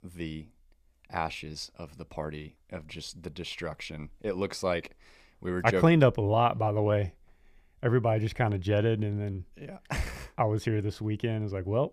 the. Ashes of the party, of just the destruction. It looks like we were. Joking. I cleaned up a lot, by the way. Everybody just kind of jetted, and then yeah, I was here this weekend. I was like,